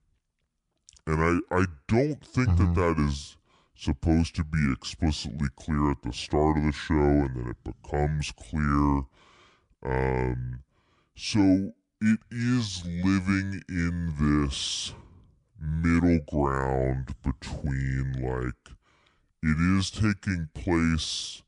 and I I don't think mm-hmm. that that is supposed to be explicitly clear at the start of the show, and then it becomes clear. Um, so it is living in this middle ground between like it is taking place